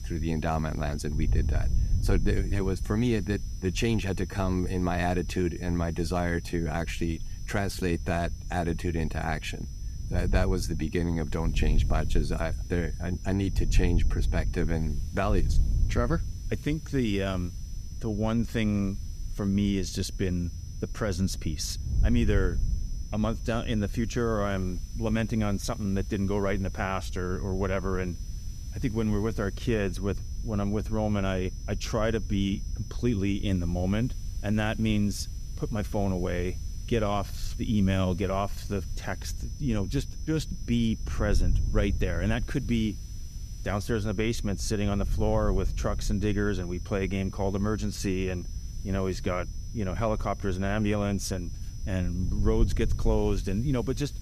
through the endowment lands and we did that so there, it was for me that the change had to come in my attitude and my desire to actually translate that attitude into action that, that was the beginning of don't change batches I there I, I need to change perspective and values Trevor I think the um, the one thing for me has just been the presence piece. I'm either a month down in the future, or I'm lamenting on something that didn't go right in the past, or or whatever. And I think when we're with our kids, with when I'm with Roman, I I try to be completely in the moment, and that means put my phone away, get off the email, get off the text. You know, just just be present right there. And that could be downstairs in the basement, sitting on the floor with trucks and diggers, and we play a game called Emergency. And you know, he's got you know, helicopters and ambulance and and roads gets closed and you know, but just